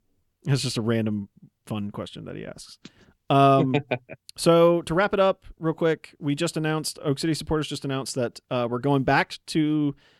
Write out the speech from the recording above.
it's just a random fun question that he asks. Um, so, to wrap it up real quick, we just announced, oak city supporters just announced that uh, we're going back to